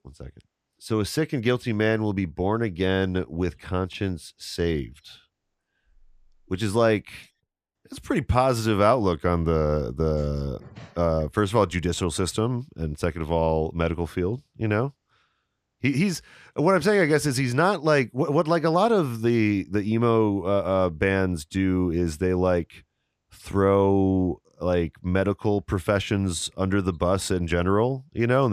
one second so a sick and guilty man will be born again with conscience saved which is like it's a pretty positive outlook on the the uh, first of all judicial system and second of all medical field. You know, he, he's what I'm saying. I guess is he's not like what, what like a lot of the the emo uh, uh, bands do is they like throw like medical professions under the bus in general. You know,